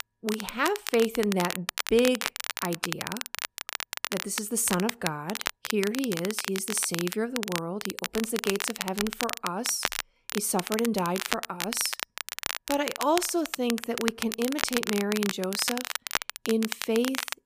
we have faith in that big idea. That this is the Son of God. Here he is. He is the Savior of the world. He opens the gates of heaven for us. He suffered and died for us. But I also think that we can imitate Mary and Joseph in faith